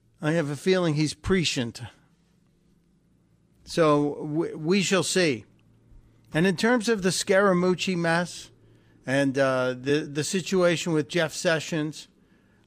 I have a feeling he's prescient. So we, we shall see. And in terms of the Scaramucci mess and uh, the the situation with Jeff Sessions,